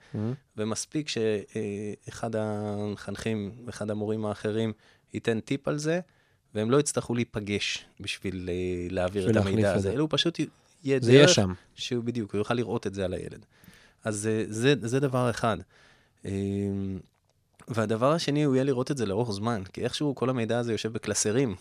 ומספיק שאחד אה, החנכים ואחד המורים האחרים ייתן טיפ על זה, והם לא יצטרכו להיפגש בשביל להעביר בשביל את המידע הזה, את זה. אלא הוא פשוט ידע... זה יהיה שם. שהוא בדיוק, הוא יוכל לראות את זה על הילד. אז אה, זה, זה דבר אחד. אה, והדבר השני, הוא יהיה לראות את זה לאורך זמן, כי איכשהו כל המידע הזה יושב בקלסרים,